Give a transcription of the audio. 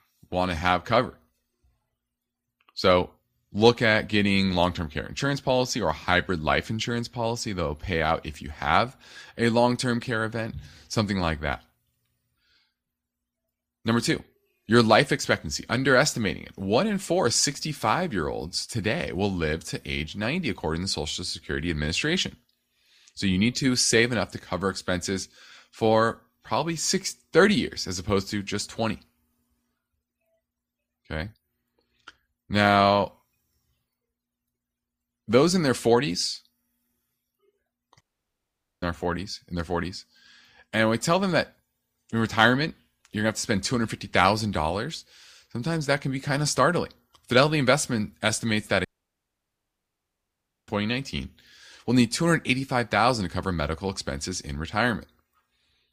want to have covered so look at getting long-term care insurance policy or a hybrid life insurance policy that'll pay out if you have a long-term care event something like that number two your life expectancy underestimating it one in four 65-year-olds today will live to age 90 according to the social security administration so you need to save enough to cover expenses for probably six, 30 years as opposed to just 20 okay now those in their 40s their 40s in their 40s and i tell them that in retirement you're gonna have to spend $250000 sometimes that can be kind of startling fidelity investment estimates that 2019 will need 285000 to cover medical expenses in retirement